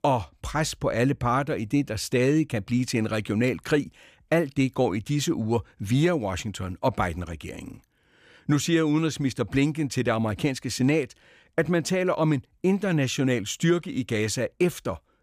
og pres på alle parter i det, der stadig kan blive til en regional krig, alt det går i disse uger via Washington og Biden-regeringen. Nu siger udenrigsminister Blinken til det amerikanske senat, at man taler om en international styrke i Gaza efter